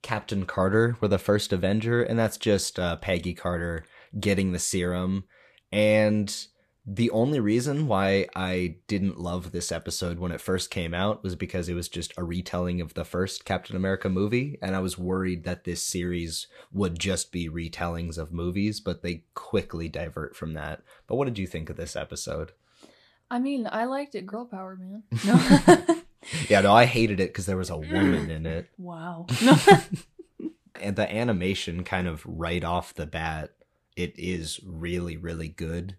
Captain Carter were the first Avenger? And that's just uh, Peggy Carter getting the serum. And. The only reason why I didn't love this episode when it first came out was because it was just a retelling of the first Captain America movie. And I was worried that this series would just be retellings of movies, but they quickly divert from that. But what did you think of this episode? I mean, I liked it, Girl Power Man. No. yeah, no, I hated it because there was a woman in it. Wow. and the animation, kind of right off the bat it is really really good